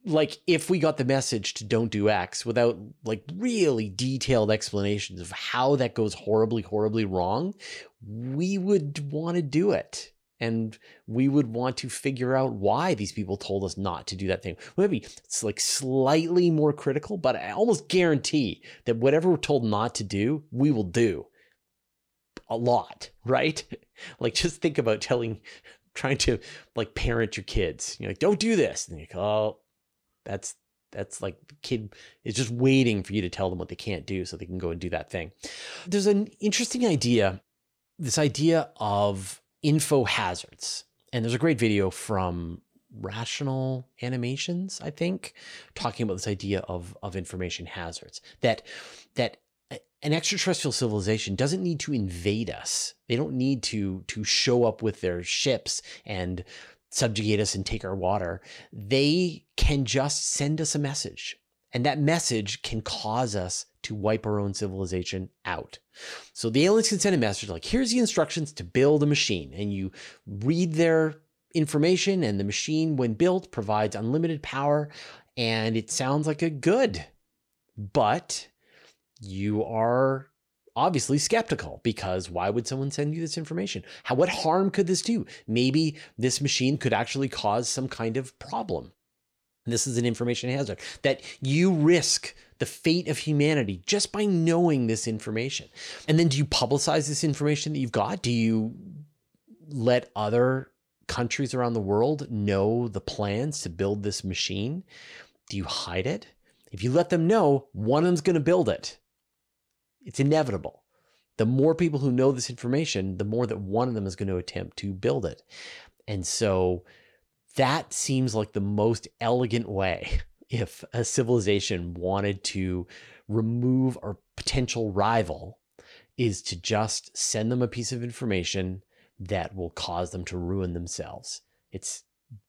like, if we got the message to don't do X without, like really detailed explanations of how that goes horribly, horribly wrong, we would want to do it. And we would want to figure out why these people told us not to do that thing. Maybe it's like slightly more critical, but I almost guarantee that whatever we're told not to do, we will do a lot, right? like, just think about telling, trying to, like parent your kids, you know, like, don't do this, and you call like, oh, that's that's like the kid is just waiting for you to tell them what they can't do, so they can go and do that thing. There's an interesting idea, this idea of info hazards, and there's a great video from Rational Animations, I think, talking about this idea of, of information hazards. That that an extraterrestrial civilization doesn't need to invade us. They don't need to to show up with their ships and. Subjugate us and take our water. They can just send us a message and that message can cause us to wipe our own civilization out. So the aliens can send a message like, here's the instructions to build a machine and you read their information and the machine, when built, provides unlimited power. And it sounds like a good, but you are. Obviously skeptical because why would someone send you this information? How what harm could this do? Maybe this machine could actually cause some kind of problem. And this is an information hazard that you risk the fate of humanity just by knowing this information. And then do you publicize this information that you've got? Do you let other countries around the world know the plans to build this machine? Do you hide it? If you let them know, one of them's gonna build it. It's inevitable. The more people who know this information, the more that one of them is going to attempt to build it. And so that seems like the most elegant way, if a civilization wanted to remove a potential rival, is to just send them a piece of information that will cause them to ruin themselves. It's